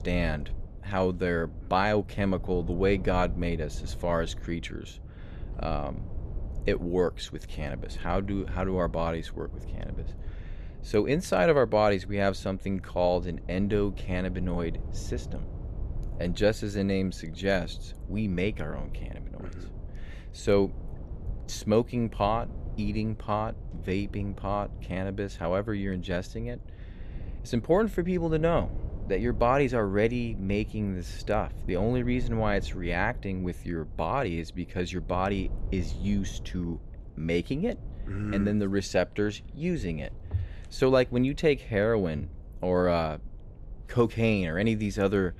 how their biochemical the way God made us as far as creatures. Um it works with cannabis. How do how do our bodies work with cannabis? So inside of our bodies, we have something called an endocannabinoid system. And just as the name suggests, we make our own cannabinoids. Mm-hmm. So smoking pot, eating pot, vaping pot, cannabis, however you're ingesting it, it's important for people to know that your body's already making this stuff. The only reason why it's reacting with your body is because your body is used to making it mm-hmm. and then the receptors using it. So, like when you take heroin or uh, cocaine or any of these other